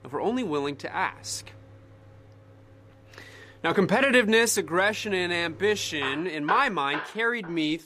if we're only willing to ask. Now, competitiveness, aggression, and ambition in my mind carried me